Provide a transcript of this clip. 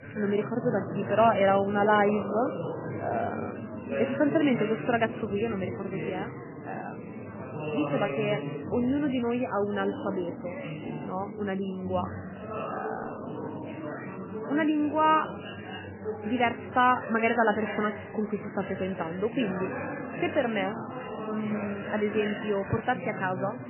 Non mi ricordo da chi, però era una live. Uh, e sostanzialmente questo ragazzo qui, che non mi ricordo chi è, uh, diceva che ognuno di noi ha un alfabeto, no? una lingua, uh, una lingua diversa magari dalla persona con cui si sta frequentando. Quindi, se per me mh, ad esempio portarti a casa